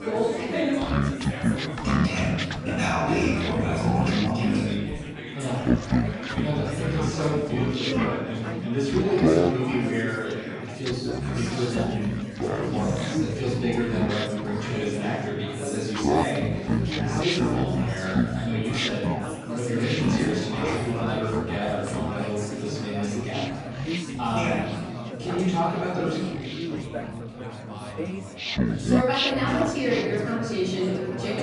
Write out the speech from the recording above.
painted those paintings 20,000 years ago yeah. of them killing the island, right? So they've got that 20,000, 30,000-year history of, of tracking things in the sand and killing them with a spear. So, yeah, yeah they're going to be good at it. It's just amazing. Ah. It's, it's just amazing. So what's next?